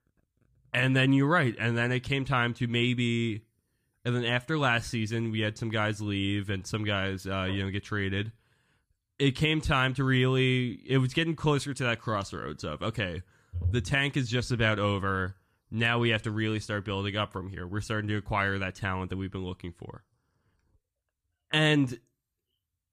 and then you're right and then it came time to maybe and then after last season we had some guys leave and some guys uh, you know get traded it came time to really it was getting closer to that crossroads of okay the tank is just about over now we have to really start building up from here we're starting to acquire that talent that we've been looking for and